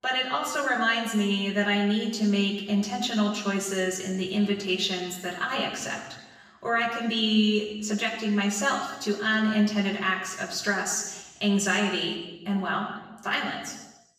But it also reminds me that I need to make intentional choices in the invitations that I accept, or I can be subjecting myself to unintended acts of stress, anxiety, and, well, violence.